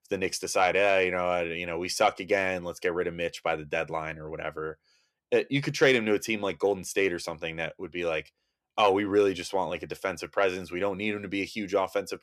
if the Knicks decide oh, you know I, you know we suck again let's get rid of Mitch by the deadline or whatever you could trade him to a team like Golden State or something that would be like, oh, we really just want like a defensive presence. We don't need him to be a huge offensive